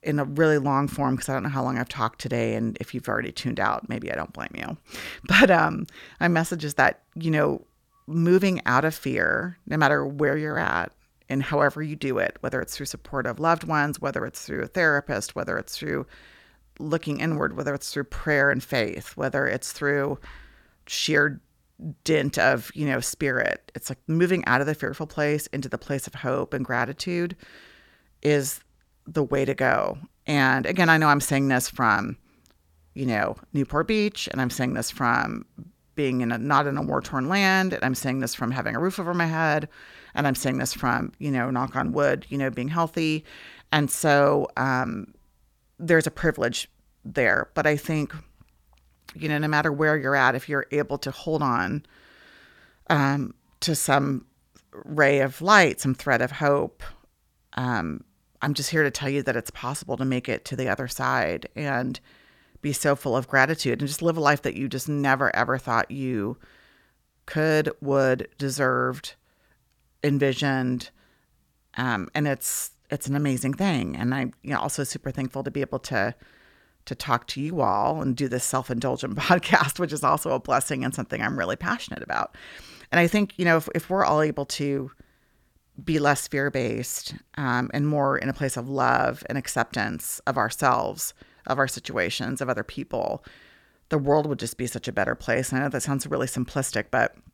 in a really long form, because I don't know how long I've talked today and if you've already tuned out, maybe I don't blame you. But um, my message is that, you know moving out of fear, no matter where you're at, and however you do it, whether it's through support of loved ones, whether it's through a therapist, whether it's through looking inward, whether it's through prayer and faith, whether it's through sheer dint of, you know, spirit, it's like moving out of the fearful place into the place of hope and gratitude is the way to go. And again, I know I'm saying this from, you know, Newport Beach, and I'm saying this from being in a not in a war torn land, and I'm saying this from having a roof over my head. And I'm saying this from, you know, knock on wood, you know, being healthy. And so um, there's a privilege there. But I think, you know, no matter where you're at, if you're able to hold on um, to some ray of light, some thread of hope, um, I'm just here to tell you that it's possible to make it to the other side and be so full of gratitude and just live a life that you just never, ever thought you could, would, deserved. Envisioned, um, and it's it's an amazing thing. And I'm you know, also super thankful to be able to to talk to you all and do this self indulgent podcast, which is also a blessing and something I'm really passionate about. And I think you know if if we're all able to be less fear based um, and more in a place of love and acceptance of ourselves, of our situations, of other people, the world would just be such a better place. And I know that sounds really simplistic, but